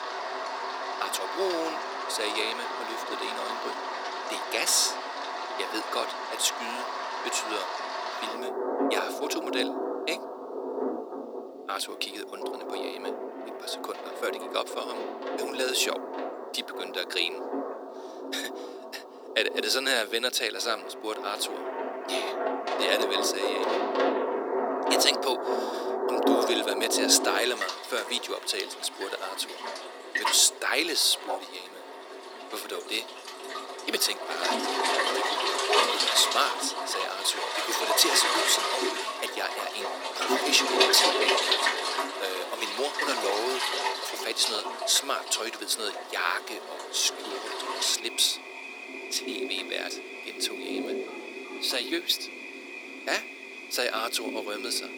Arthur Brun, sagde Jame og løftede det ene øjenbryn. Det er gas. Jeg ved godt, at skyde betyder filme. Jeg er fotomodel, ikke? Arthur kiggede undrende på Jame et par sekunder, før det gik op for ham, at hun lavede sjov. De begyndte at grine. er det sådan her, at venner taler sammen? spurgte Arthur. Ja. Yeah. Det er det vel, sagde Jame. Jeg tænkte på, om du ville være med til at stejle mig, før videooptagelsen, spurgte Arthur. Vil du stejles, spurgte Jame. Hvorfor dog det? Jamen, tænk bare, at, øh, at det, kunne, øh, det kunne være smart, sagde Arthur. Vi kunne få det til at se ud som om, at jeg er en professionel tv-vært. Øh, og min mor, hun har lovet at få fat i sådan noget smart tøj, du ved, sådan noget jakke og skjorte og slips. TV-vært, gentog Jame. Seriøst? Ja, sagde Arthur og rømmede sig.